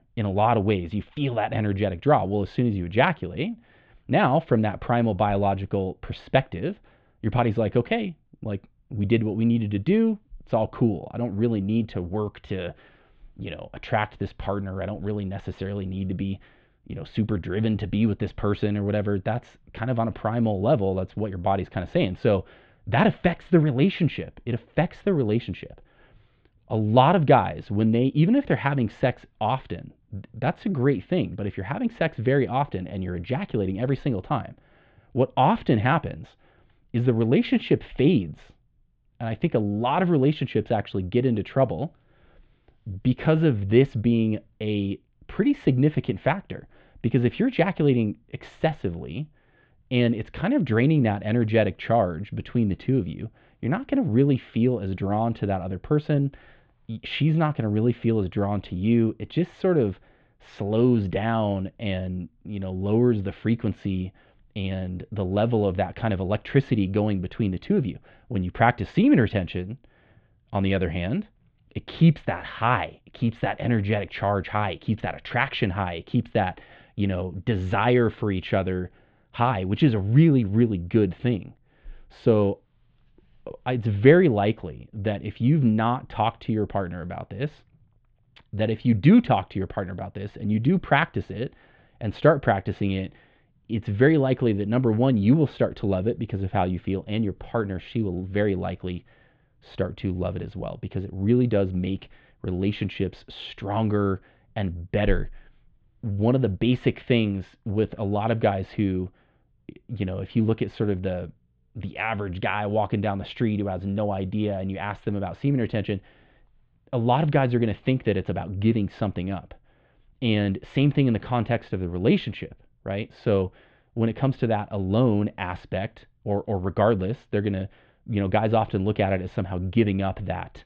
in a lot of ways. You feel that energetic draw. Well, as soon as you ejaculate, now from that primal biological perspective, your body's like, okay, like we did what we needed to do it's all cool. I don't really need to work to, you know, attract this partner. I don't really necessarily need to be, you know, super driven to be with this person or whatever. That's kind of on a primal level. That's what your body's kind of saying. So, that affects the relationship. It affects the relationship. A lot of guys, when they even if they're having sex often, that's a great thing. But if you're having sex very often and you're ejaculating every single time, what often happens is the relationship fades and i think a lot of relationships actually get into trouble because of this being a pretty significant factor because if you're ejaculating excessively and it's kind of draining that energetic charge between the two of you you're not going to really feel as drawn to that other person she's not going to really feel as drawn to you it just sort of slows down and you know lowers the frequency and the level of that kind of electricity going between the two of you. When you practice semen retention, on the other hand, it keeps that high, it keeps that energetic charge high, it keeps that attraction high, it keeps that, you know, desire for each other high, which is a really, really good thing. So it's very likely that if you've not talked to your partner about this, that if you do talk to your partner about this and you do practice it and start practicing it, it's very likely that number 1 you will start to love it because of how you feel and your partner she will very likely start to love it as well because it really does make relationships stronger and better. One of the basic things with a lot of guys who you know, if you look at sort of the the average guy walking down the street who has no idea and you ask them about semen retention, a lot of guys are going to think that it's about giving something up. And same thing in the context of the relationship right so when it comes to that alone aspect or, or regardless they're gonna you know guys often look at it as somehow giving up that